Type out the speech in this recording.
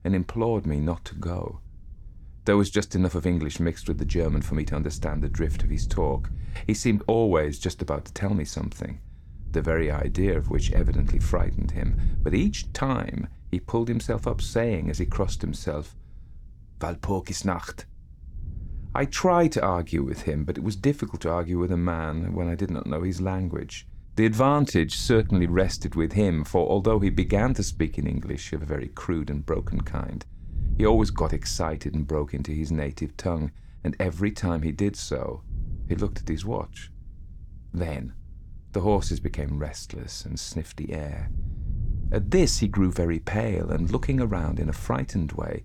and implored me not to go. There was just enough of English mixed with the German for me to understand the drift of his talk. He seemed always just about to tell me something, the very idea of which evidently frightened him, but each time he pulled himself up saying as he crossed himself Walporkisnacht. I tried to argue with him, but it was difficult to argue with a man when I did not know his language. The advantage certainly rested with him, for although he began to speak in English of a very crude and broken kind, he always got excited and broke into his native tongue, and every time he did so, he looked at his watch. Then the horses became restless and sniffed the air. At this he grew very pale, and looking around in a frightened way,